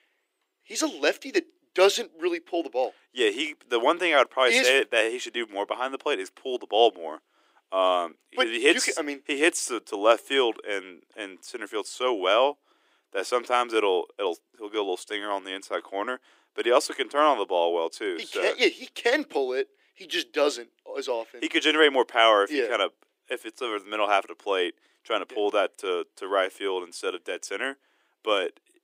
He's a lefty that doesn't really pull the ball. Yeah, he the one thing I would probably is, say that he should do more behind the plate is pull the ball more. Um but he, hits, can, I mean, he hits to, to left field and, and center field so well that sometimes it'll it'll he'll get a little stinger on the inside corner. But he also can turn on the ball well too. He so. can, yeah, he can pull it. He just doesn't as often. He could generate more power if yeah. he kind of if it's over the middle half of the plate, trying to pull yeah. that to to right field instead of dead center. But